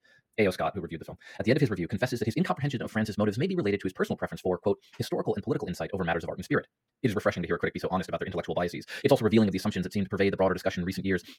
A.O. Scott, who reviewed the film, at the end of his review confesses that his incomprehension of Franz's motives may be related to his personal preference for quote historical and political insight over matters of art and spirit. It is refreshing to hear a critic be so honest about their intellectual biases. It's also revealing of the assumptions that seem to pervade the broader discussion in recent years,